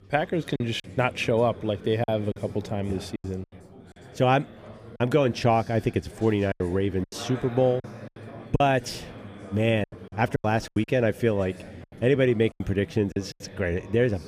Packers can just not show up like they have a couple times yeah. this season. So I'm, I'm going chalk. I think it's a 49er Ravens Super Bowl. But man, after last weekend, I feel like anybody making predictions is just a great. There's a